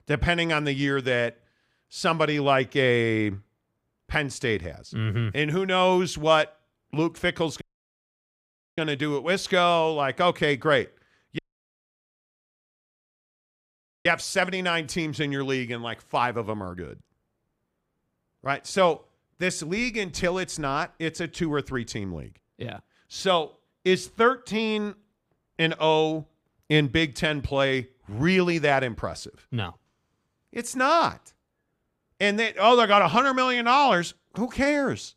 depending on the year that somebody like a penn state has mm-hmm. and who knows what luke fickle's going to do at wisco like okay great you have 79 teams in your league and like five of them are good right so this league until it's not it's a two or three team league yeah so is 13 and 0 in big 10 play really that impressive no it's not and they, oh they got 100 million dollars who cares